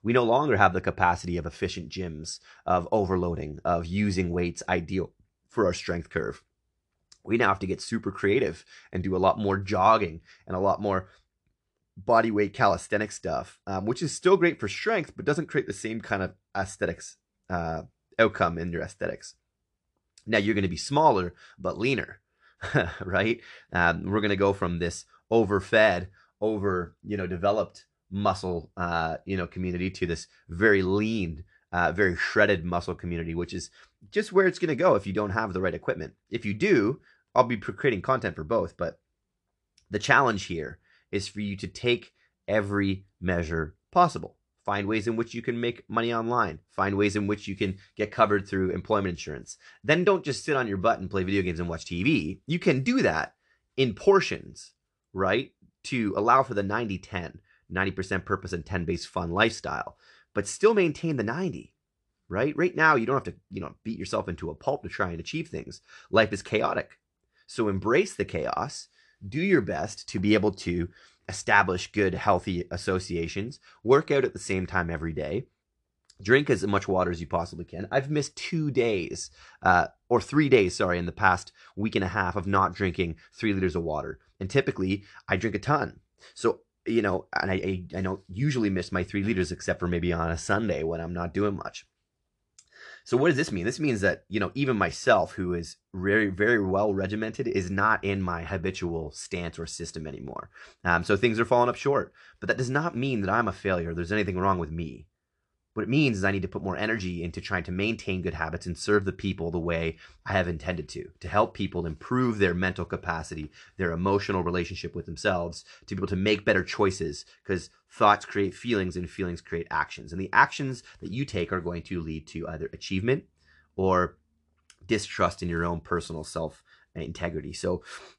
we no longer have the capacity of efficient gyms of overloading of using weights ideal for our strength curve we now have to get super creative and do a lot more jogging and a lot more body weight calisthenic stuff um, which is still great for strength but doesn't create the same kind of aesthetics uh, outcome in your aesthetics now you're going to be smaller but leaner right um, we're going to go from this overfed over you know developed muscle uh, you know community to this very lean uh, very shredded muscle community, which is just where it's going to go if you don't have the right equipment. If you do, I'll be creating content for both. But the challenge here is for you to take every measure possible. Find ways in which you can make money online, find ways in which you can get covered through employment insurance. Then don't just sit on your butt and play video games and watch TV. You can do that in portions, right? To allow for the 90 10, 90% purpose and 10 based fun lifestyle. But still maintain the ninety, right? Right now you don't have to you know beat yourself into a pulp to try and achieve things. Life is chaotic, so embrace the chaos. Do your best to be able to establish good, healthy associations. Work out at the same time every day. Drink as much water as you possibly can. I've missed two days uh, or three days, sorry, in the past week and a half of not drinking three liters of water. And typically I drink a ton. So you know and I, I i don't usually miss my three leaders except for maybe on a sunday when i'm not doing much so what does this mean this means that you know even myself who is very very well regimented is not in my habitual stance or system anymore um, so things are falling up short but that does not mean that i'm a failure there's anything wrong with me what it means is i need to put more energy into trying to maintain good habits and serve the people the way i have intended to to help people improve their mental capacity their emotional relationship with themselves to be able to make better choices because thoughts create feelings and feelings create actions and the actions that you take are going to lead to either achievement or distrust in your own personal self integrity so uh,